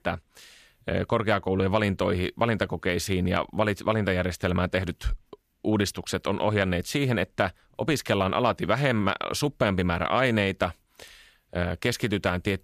korkeakoulujen valintoihin, valintakokeisiin ja valintajärjestelmään tehdyt uudistukset on ohjanneet siihen, että opiskellaan alati vähemmän, suppeampi määrä aineita, keskitytään